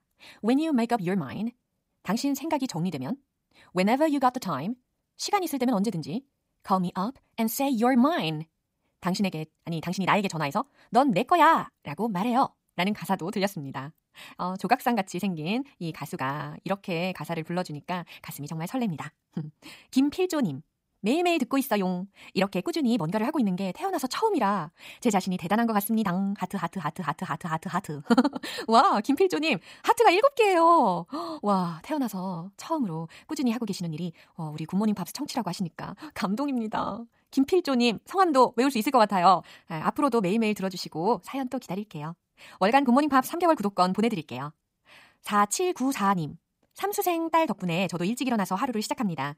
When you make up your mind, 당신 생각이 정리되면, whenever you got the time, 시간 있을 때면 언제든지, call me up and say your mind. 당신에게, 아니, 당신이 나에게 전화해서, 넌내 거야! 라고 말해요. 라는 가사도 들렸습니다. 어, 조각상 같이 생긴 이 가수가 이렇게 가사를 불러주니까 가슴이 정말 설렙니다. 김필조님. 매일매일 듣고 있어요. 이렇게 꾸준히 뭔가를 하고 있는 게 태어나서 처음이라 제 자신이 대단한 것 같습니다. 하트 하트 하트 하트 하트 하트 하트 와 김필조님 하트가 7개예요. 와 태어나서 처음으로 꾸준히 하고 계시는 일이 우리 굿모닝팝스 청취라고 하시니까 감동입니다. 김필조님 성함도 외울 수 있을 것 같아요. 앞으로도 매일매일 들어주시고 사연 또 기다릴게요. 월간 굿모닝팝 3개월 구독권 보내드릴게요. 4794님. 삼수생 딸 덕분에 저도 일찍 일어나서 하루를 시작합니다.